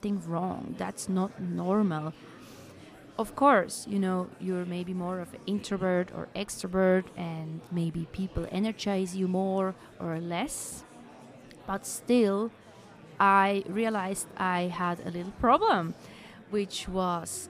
wrong. That's not normal. Of course, you know, you're maybe more of an introvert or extrovert, and maybe people energize you more or less. But still, I realized I had a little problem which was